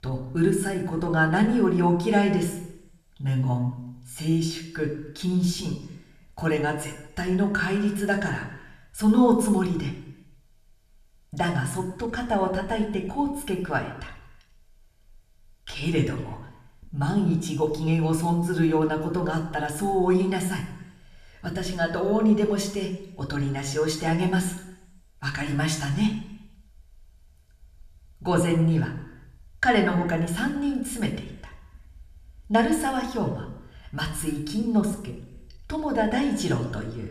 とうるさいことが何よりお嫌いです」。静粛禁止、これが絶対の戒律だからそのおつもりでだがそっと肩を叩いてこう付け加えた「けれども万一ご機嫌を存ずるようなことがあったらそうお言いなさい私がどうにでもしてお取りなしをしてあげますわかりましたね」。午前には彼のほかに3人詰めていた。成沢氷馬松井金之助友田大二郎という